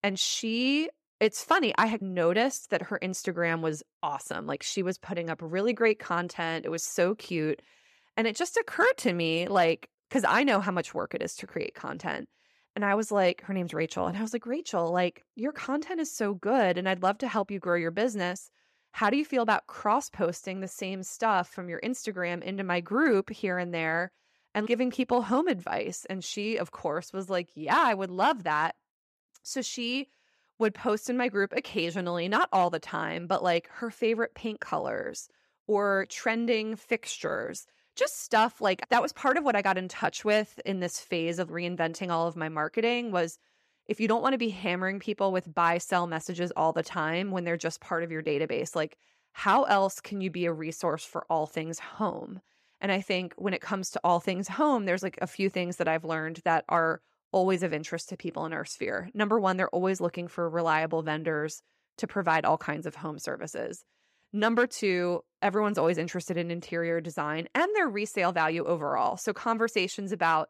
And she, it's funny, I had noticed that her Instagram was awesome. Like she was putting up really great content. It was so cute. And it just occurred to me, like, because I know how much work it is to create content. And I was like, her name's Rachel. And I was like, Rachel, like your content is so good and I'd love to help you grow your business. How do you feel about cross posting the same stuff from your Instagram into my group here and there and giving people home advice? And she, of course, was like, yeah, I would love that. So she, Would post in my group occasionally, not all the time, but like her favorite paint colors or trending fixtures, just stuff like that was part of what I got in touch with in this phase of reinventing all of my marketing. Was if you don't want to be hammering people with buy sell messages all the time when they're just part of your database, like how else can you be a resource for all things home? And I think when it comes to all things home, there's like a few things that I've learned that are. Always of interest to people in our sphere. Number one, they're always looking for reliable vendors to provide all kinds of home services. Number two, everyone's always interested in interior design and their resale value overall. So conversations about